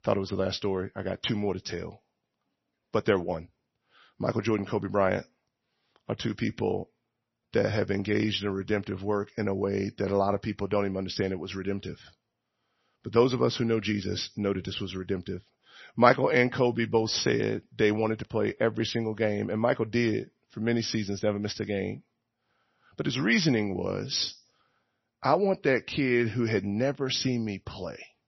I thought it was the last story. I got two more to tell, but they're one. Michael Jordan, Kobe Bryant are two people. That have engaged in a redemptive work in a way that a lot of people don't even understand it was redemptive. But those of us who know Jesus know that this was redemptive. Michael and Kobe both said they wanted to play every single game, and Michael did for many seasons, never missed a game. But his reasoning was I want that kid who had never seen me play